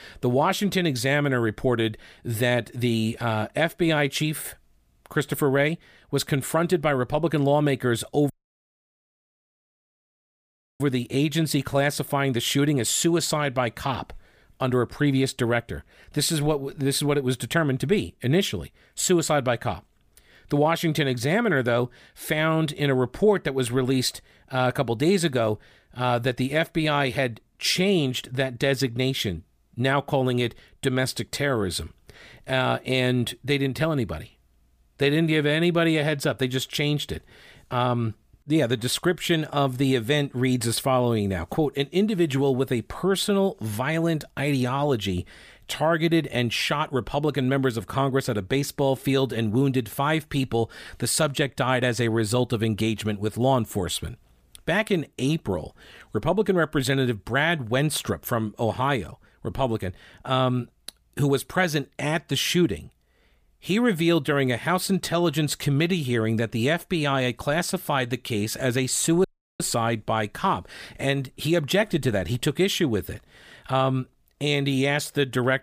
The Washington Examiner reported that the uh, FBI chief, Christopher Wray, was confronted by Republican lawmakers over the agency classifying the shooting as suicide by cop under a previous director. This is what this is what it was determined to be initially: suicide by cop. The Washington Examiner, though, found in a report that was released uh, a couple days ago uh, that the FBI had changed that designation, now calling it domestic terrorism, uh, and they didn't tell anybody. they didn't give anybody a heads up. they just changed it. Um, yeah, the description of the event reads as following now. quote, an individual with a personal violent ideology targeted and shot republican members of congress at a baseball field and wounded five people. the subject died as a result of engagement with law enforcement. back in april, republican representative brad wenstrup from ohio, republican, um, who was present at the shooting he revealed during a house intelligence committee hearing that the fbi had classified the case as a suicide by cop and he objected to that he took issue with it um, and he asked the